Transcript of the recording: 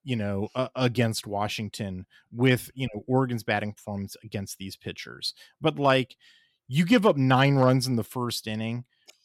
you know, uh, against Washington with, you know, Oregon's batting performance against these pitchers. But like, you give up nine runs in the first inning,